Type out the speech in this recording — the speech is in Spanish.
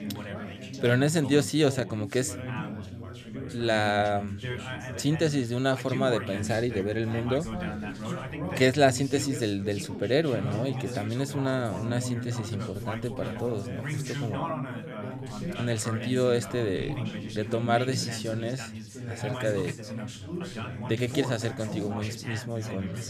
pero en ese sentido sí, o sea, como que es la síntesis de una forma de pensar y de ver el mundo. Que es la síntesis del, del superhéroe, ¿no? Y que también es una, una síntesis importante para todos, ¿no? Justo como en el sentido este de, de tomar decisiones acerca de, de qué quieres hacer contigo mismo y con,